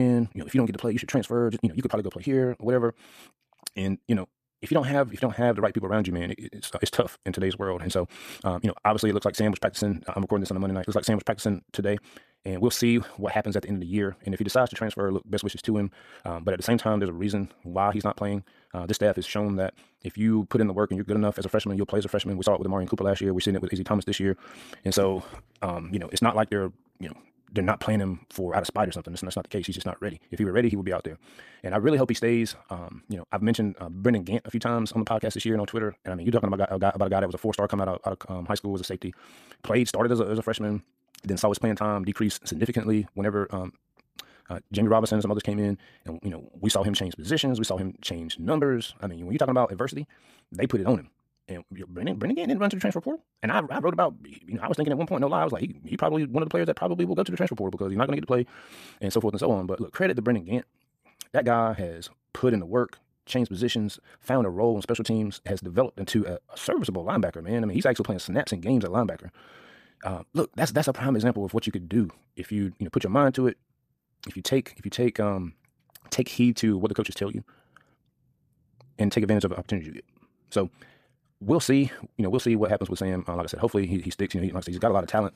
you know if you don't get to play you should transfer Just, you know you could probably go play here or whatever and you know if you don't have if you don't have the right people around you man it, it's uh, it's tough in today's world and so um, you know obviously it looks like sandwich practicing I'm recording this on a Monday night It looks like sandwich practicing today, and we'll see what happens at the end of the year, and if he decides to transfer, look, best wishes to him, um, but at the same time, there's a reason why he's not playing. Uh, this staff has shown that if you put in the work and you're good enough as a freshman, you'll play as a freshman. We saw it with Amarian Cooper last year. We're seeing it with A.Z. Thomas this year, and so, um, you know, it's not like they're, you know, they're not playing him for out of spite or something, that's that's not the case. He's just not ready. If he were ready, he would be out there. And I really hope he stays. Um, You know, I've mentioned uh, Brendan Gant a few times on the podcast this year and on Twitter. And I mean, you're talking about a guy about a guy that was a four star coming out of, out of um, high school as a safety, played started as a as a freshman, then saw his playing time decrease significantly whenever. um, uh, Jamie Robinson and some others came in, and you know we saw him change positions. We saw him change numbers. I mean, when you're talking about adversity, they put it on him. And you know, Brendan, Brendan Gant didn't run to the transfer portal. And I, I wrote about, you know, I was thinking at one point, no lie, I was like, he, he probably one of the players that probably will go to the transfer portal because he's not going to get to play, and so forth and so on. But look, credit to Brendan Gant. That guy has put in the work, changed positions, found a role on special teams, has developed into a, a serviceable linebacker, man. I mean, he's actually playing snaps and games at linebacker. Uh, look, that's that's a prime example of what you could do if you, you know, put your mind to it. If you take if you take um take heed to what the coaches tell you. And take advantage of the opportunities you get. So we'll see, you know, we'll see what happens with Sam. Uh, like I said, hopefully he, he sticks. You know, he, like I said, he's got a lot of talent.